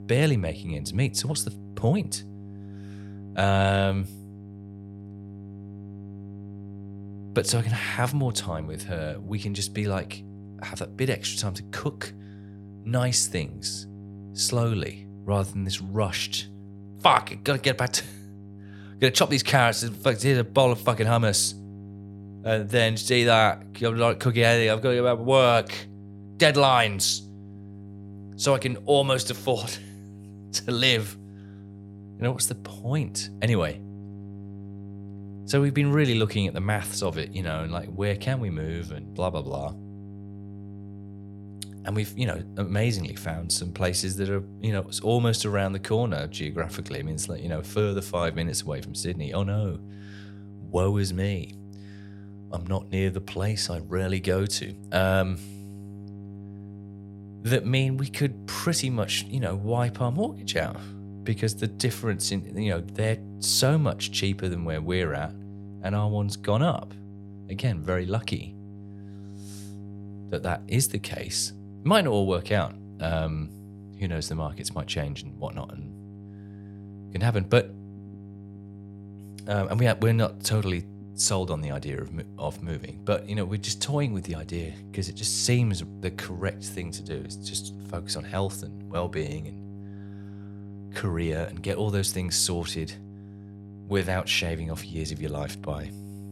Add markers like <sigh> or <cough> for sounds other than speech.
barely making ends meet. So, what's the point? Um, but so I can have more time with her, we can just be like, have that bit extra time to cook nice things slowly rather than this rushed, fuck, i got to get back to, <laughs> I've got to chop these carrots, and fuck, here's a bowl of fucking hummus, and then do that, cookie, anything, I've got to go back to work. Deadlines. So I can almost afford <laughs> to live. You know, what's the point? Anyway. So we've been really looking at the maths of it, you know, and like where can we move and blah blah blah. And we've, you know, amazingly found some places that are, you know, it's almost around the corner geographically. I mean it's like, you know, further five minutes away from Sydney. Oh no. Woe is me. I'm not near the place I rarely go to. Um that mean we could pretty much, you know, wipe our mortgage out because the difference in, you know, they're so much cheaper than where we're at, and our one's gone up. Again, very lucky that that is the case. It Might not all work out. Um, who knows? The markets might change and whatnot, and it can happen. But um, and we have, we're not totally. Sold on the idea of mo- of moving, but you know we're just toying with the idea because it just seems the correct thing to do is just focus on health and well being and career and get all those things sorted without shaving off years of your life by